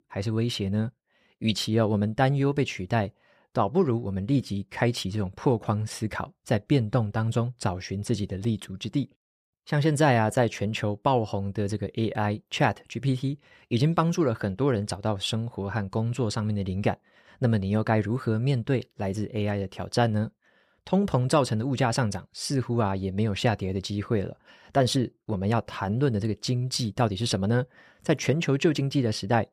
还是威胁呢？与其啊，我们担忧被取代，倒不如我们立即开启这种破框思考，在变动当中找寻自己的立足之地。像现在啊，在全球爆红的这个 AI Chat GPT，已经帮助了很多人找到生活和工作上面的灵感。那么，你又该如何面对来自 AI 的挑战呢？通膨造成的物价上涨，似乎啊也没有下跌的机会了。但是，我们要谈论的这个经济到底是什么呢？在全球旧经济的时代